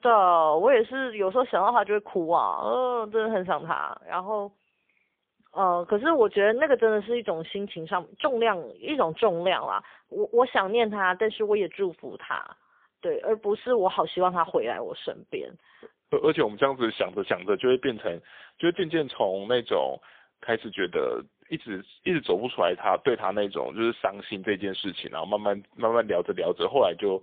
的，我也是有时候想到他就会哭啊，嗯、呃，真的很想他，然后。呃，可是我觉得那个真的是一种心情上重量，一种重量啦。我我想念他，但是我也祝福他，对，而不是我好希望他回来我身边。而而且我们这样子想着想着，就会变成，就渐渐从那种开始觉得一直一直走不出来他，他对他那种就是伤心这件事情，然后慢慢慢慢聊着聊着，后来就